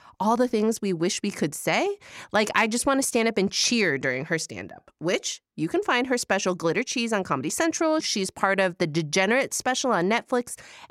all the things we wish we could say. Like, I just want to stand up and cheer during her stand up, which you can find her special Glitter Cheese on Comedy Central. She's part of the Degenerate special on Netflix.